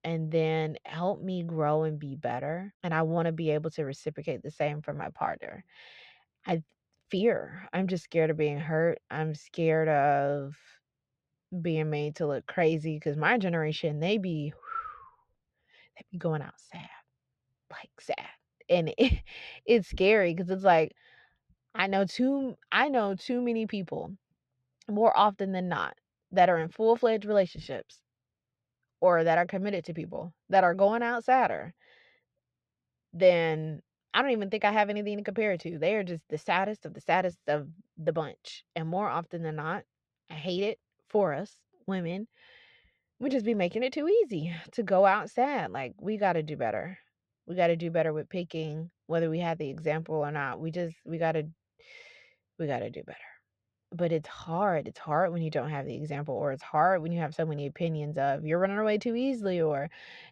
and then help me grow and be better. And I want to be able to reciprocate the same for my partner. I fear. I'm just scared of being hurt. I'm scared of being made to look crazy, because my generation they be whew, they be going out sad, like sad, and it, it's scary. Because it's like I know too, I know too many people more often than not that are in full fledged relationships or that are committed to people that are going out sadder. Then I don't even think I have anything to compare it to. They are just the saddest of the saddest of the bunch, and more often than not, I hate it. For us women, we just be making it too easy to go out sad. Like we gotta do better. We gotta do better with picking whether we have the example or not. We just we gotta we gotta do better. But it's hard. It's hard when you don't have the example, or it's hard when you have so many opinions of you're running away too easily, or